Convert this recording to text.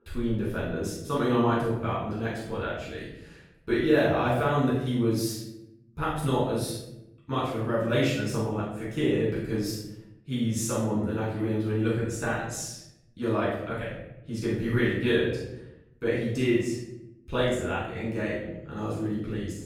defenders. Something I might talk about on the next pod, actually. But yeah, I found that he was perhaps not as much of a revelation as someone like Fakir, because he's someone, and Aki Williams, when you look at the stats, you're like, okay, he's going to be really good. But he did play to that in game and i was really pleased